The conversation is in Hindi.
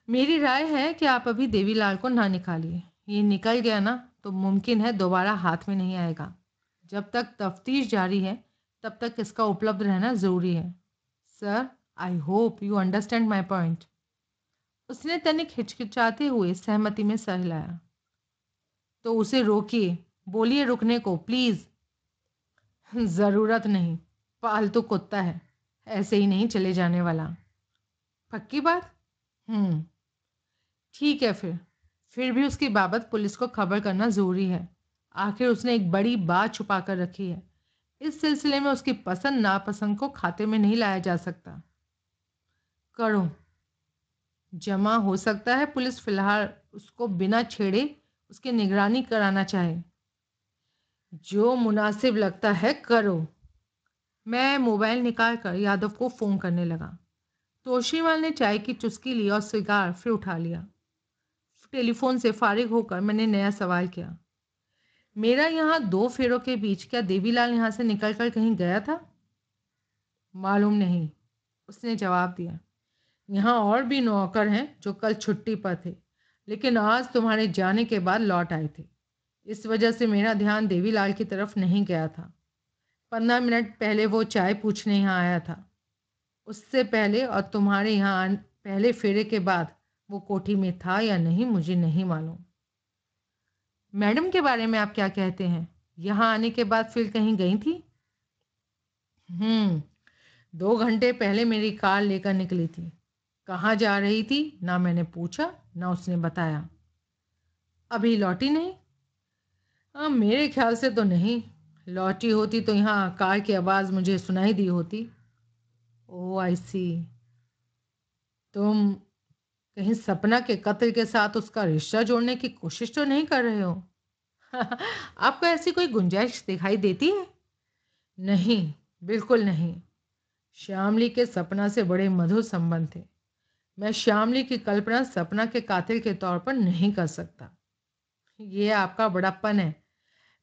मेरी राय है कि आप अभी देवीलाल को ना निकालिए ये निकल गया ना तो मुमकिन है दोबारा हाथ में नहीं आएगा जब तक तफ्तीश जारी है तब तक इसका उपलब्ध रहना ज़रूरी है sir I hope you understand my point उसने तनिक हिचकिचाते हुए सहमति में सहलाया तो उसे रोकी बोलिए रुकने को प्लीज़ ज़रूरत नहीं पालतू तो कुत्ता है ऐसे ही नहीं चले जाने वाला पक्की बात ठीक है फिर फिर भी उसकी बाबत पुलिस को खबर करना ज़रूरी है आखिर उसने एक बड़ी बात छुपा कर रखी है इस सिलसिले में उसकी पसंद नापसंद को खाते में नहीं लाया जा सकता करो जमा हो सकता है पुलिस फ़िलहाल उसको बिना छेड़े उसकी निगरानी कराना चाहे जो मुनासिब लगता है करो मैं मोबाइल निकाल कर यादव को फ़ोन करने लगा तोशीवाल ने चाय की चुस्की ली और सिगार फिर उठा लिया टेलीफोन से फारिग होकर मैंने नया सवाल किया मेरा यहाँ दो फेरों के बीच क्या देवीलाल यहाँ से निकलकर कहीं गया था मालूम नहीं उसने जवाब दिया यहाँ और भी नौकर हैं जो कल छुट्टी पर थे लेकिन आज तुम्हारे जाने के बाद लौट आए थे इस वजह से मेरा ध्यान देवीलाल की तरफ नहीं गया था पंद्रह मिनट पहले वो चाय पूछने यहाँ आया था उससे पहले और तुम्हारे यहाँ पहले फेरे के बाद वो कोठी में था या नहीं मुझे नहीं मालूम मैडम के बारे में आप क्या कहते हैं यहाँ आने के बाद फिर कहीं गई थी हम्म दो घंटे पहले मेरी कार लेकर निकली थी कहाँ जा रही थी ना मैंने पूछा ना उसने बताया अभी लौटी नहीं आ, मेरे ख्याल से तो नहीं लौटी होती तो यहाँ कार की आवाज़ मुझे सुनाई दी होती ओ आई सी तुम कहीं सपना के कत्ल के साथ उसका रिश्ता जोड़ने की कोशिश तो नहीं कर रहे हो आपको ऐसी कोई गुंजाइश दिखाई देती है नहीं बिल्कुल नहीं श्यामली के सपना से बड़े मधुर संबंध थे मैं श्यामली की कल्पना सपना के कातिल के तौर पर नहीं कर सकता ये आपका बड़ापन है